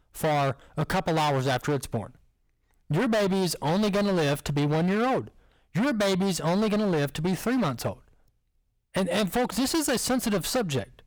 for a couple hours after it's born? Your baby's only going to live to be one year old. Your baby's only going to live to be three months old. And, and folks, this is a sensitive subject.